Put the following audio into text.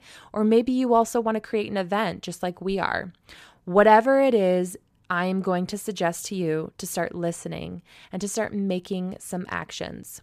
or maybe you also want to create an event, just like we are. Whatever it is, I am going to suggest to you to start listening and to start making some actions.